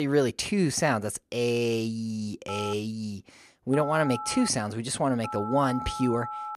really two sounds. That's A, A. We don't want to make two sounds, we just want to make the one pure